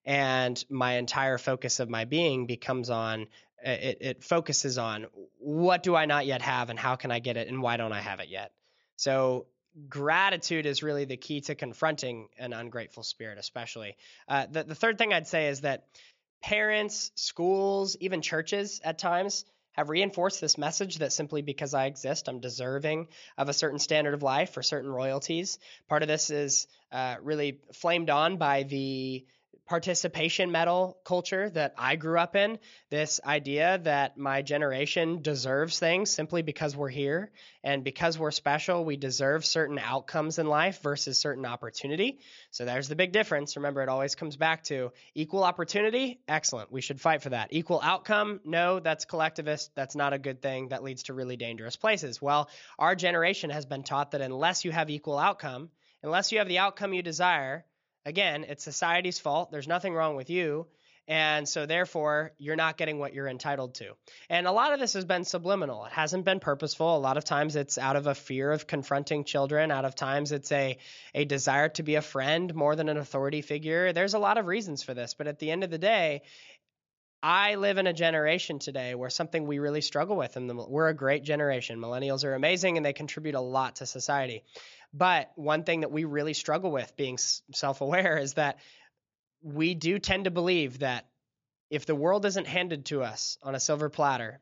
and my entire focus of my being becomes on it, it focuses on what do i not yet have and how can i get it and why don't i have it yet so Gratitude is really the key to confronting an ungrateful spirit, especially. Uh, the, the third thing I'd say is that parents, schools, even churches at times have reinforced this message that simply because I exist, I'm deserving of a certain standard of life or certain royalties. Part of this is uh, really flamed on by the Participation metal culture that I grew up in this idea that my generation deserves things simply because we're here and because we're special, we deserve certain outcomes in life versus certain opportunity. So there's the big difference. Remember, it always comes back to equal opportunity. Excellent. We should fight for that. Equal outcome. No, that's collectivist. That's not a good thing. That leads to really dangerous places. Well, our generation has been taught that unless you have equal outcome, unless you have the outcome you desire, Again, it's society's fault. There's nothing wrong with you, and so therefore you're not getting what you're entitled to. And a lot of this has been subliminal. It hasn't been purposeful a lot of times. It's out of a fear of confronting children, out of times it's a a desire to be a friend more than an authority figure. There's a lot of reasons for this, but at the end of the day, i live in a generation today where something we really struggle with and we're a great generation millennials are amazing and they contribute a lot to society but one thing that we really struggle with being self-aware is that we do tend to believe that if the world isn't handed to us on a silver platter